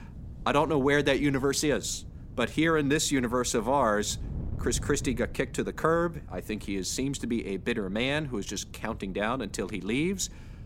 I don't know where that universe is, but here in this universe of ours, Chris Christie got kicked to the curb. I think he is, seems to be a bitter man who is just counting down until he leaves.